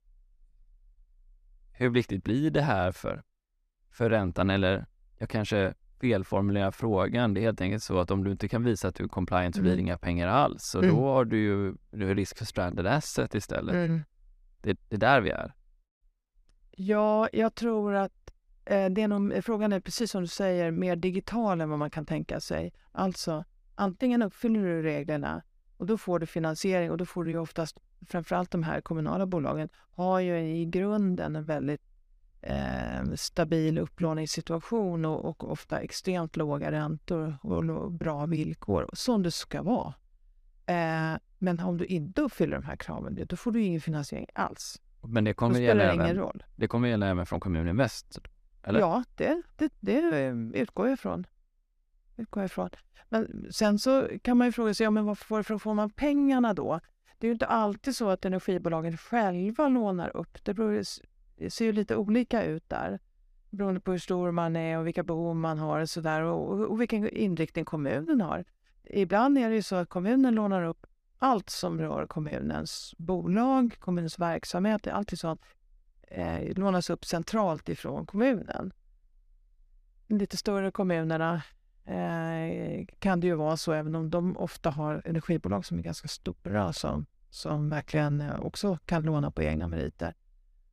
Hur viktigt blir det här för, för räntan? Eller jag kanske felformulerar frågan. Det är helt enkelt så att om du inte kan visa att du är compliant så blir det inga pengar alls. så mm. Då har du, ju, du är risk för stranded asset istället. Mm. Det är där vi är. Ja, jag tror att... Eh, det är någon, frågan är, precis som du säger, mer digital än vad man kan tänka sig. Alltså, antingen uppfyller du reglerna och då får du finansiering och då får du ju oftast... framförallt de här kommunala bolagen har ju i grunden en väldigt eh, stabil upplåningssituation och, och ofta extremt låga räntor och bra villkor, som det ska vara. Men om du inte uppfyller de här kraven, då får du ingen finansiering alls. Men det kommer, spelar gälla, det även, ingen roll. Det kommer gälla även från Kommuninvest? Ja, det, det, det utgår jag ifrån. Utgår ifrån. Men sen så kan man ju fråga sig ja, varifrån man pengarna då Det är ju inte alltid så att energibolagen själva lånar upp. Det, beror, det ser ju lite olika ut där beroende på hur stor man är, och vilka behov man har och, så där och, och vilken inriktning kommunen har. Ibland är det ju så att kommunen lånar upp allt som rör kommunens bolag kommunens verksamhet, allt så Det eh, lånas upp centralt ifrån kommunen. de lite större kommunerna eh, kan det ju vara så även om de ofta har energibolag som är ganska stora som, som verkligen också kan låna på egna meriter.